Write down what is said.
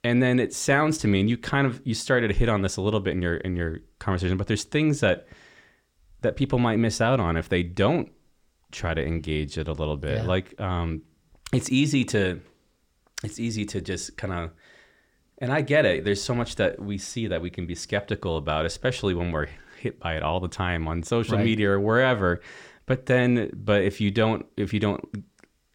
and then it sounds to me, and you kind of you started to hit on this a little bit in your in your conversation. But there's things that that people might miss out on if they don't try to engage it a little bit. Yeah. Like um, it's easy to it's easy to just kind of. And I get it. There's so much that we see that we can be skeptical about, especially when we're hit by it all the time on social right. media or wherever. But then, but if you don't, if you don't